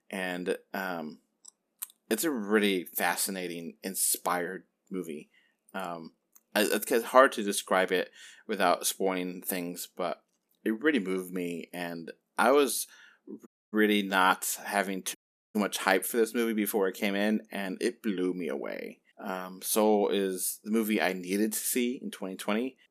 And, um, it's a really fascinating, inspired movie. Um, it's hard to describe it without spoiling things, but it really moved me. And I was really not having too much hype for this movie before it came in, and it blew me away. Um, Soul is the movie I needed to see in 2020,